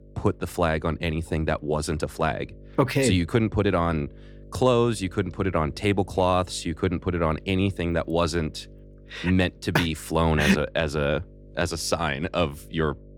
put the flag on anything that wasn't a flag. Okay, so you couldn't put it on clothes, you couldn't put it on tablecloths, you couldn't put it on anything that wasn't meant to be flown as a, as a as a sign of your